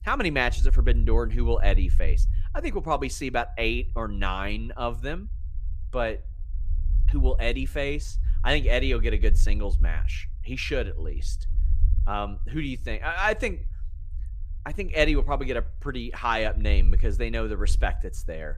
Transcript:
How many matches at Forbidden Door and who will Eddie face? I think we'll probably see about eight or nine of them, but who will Eddie face? i think eddie will get a good singles match he should at least um, who do you think I, I think i think eddie will probably get a pretty high up name because they know the respect that's there